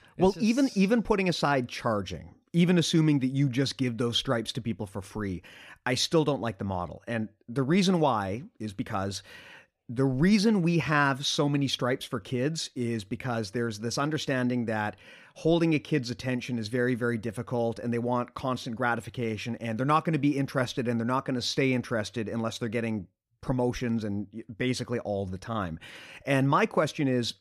it's well just... even even putting aside charging even assuming that you just give those stripes to people for free, I still don't like the model. And the reason why is because the reason we have so many stripes for kids is because there's this understanding that holding a kid's attention is very, very difficult and they want constant gratification and they're not going to be interested and they're not going to stay interested unless they're getting promotions and basically all the time. And my question is.